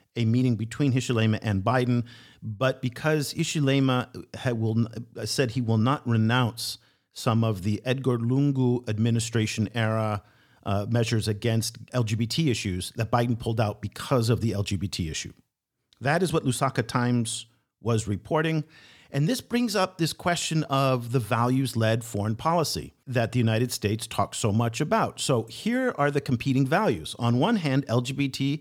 a meeting between Ishilema and Biden, but because Ishilema said he will not renounce some of the Edgar Lungu administration era uh, measures against LGBT issues, that Biden pulled out because of the LGBT issue. That is what Lusaka Times was reporting. And this brings up this question of the values led foreign policy that the United States talks so much about. So here are the competing values. On one hand, LGBT